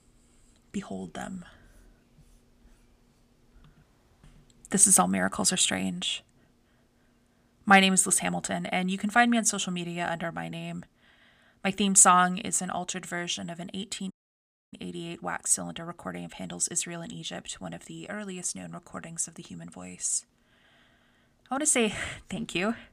behold them this is all miracles are strange my name is liz hamilton and you can find me on social media under my name my theme song is an altered version of an 1888 wax cylinder recording of handel's israel in egypt one of the earliest known recordings of the human voice I want to say thank you